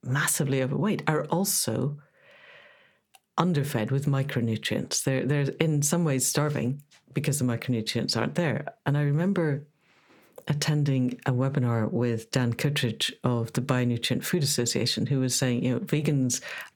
massively overweight are also underfed with micronutrients. They're they're in some ways starving because the micronutrients aren't there. And I remember. Attending a webinar with Dan Kittridge of the BioNutrient Food Association, who was saying, you know, vegans